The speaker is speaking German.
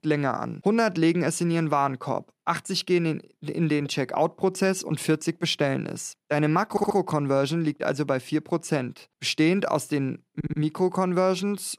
länger an. 100 legen es in ihren Warenkorb. 80 gehen in den Checkout-Prozess und 40 bestellen es. Deine Makro-Conversion liegt also bei 4%, bestehend aus den Mikro-Conversions,